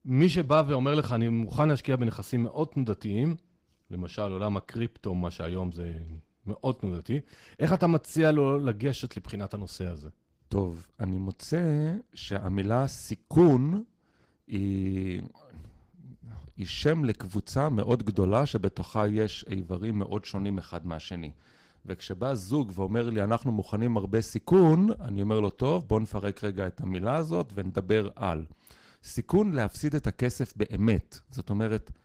מי שבא ואומר לך, אני מוכן להשקיע בנכסים מאוד תנודתיים, למשל עולם הקריפטו, מה שהיום זה מאוד תנודתי, איך אתה מציע לו לגשת לבחינת הנושא הזה? טוב, אני מוצא שהמילה סיכון היא... היא שם לקבוצה מאוד גדולה שבתוכה יש איברים מאוד שונים אחד מהשני. וכשבא זוג ואומר לי, אנחנו מוכנים הרבה סיכון, אני אומר לו, טוב, בואו נפרק רגע את המילה הזאת ונדבר על. סיכון להפסיד את הכסף באמת. זאת אומרת,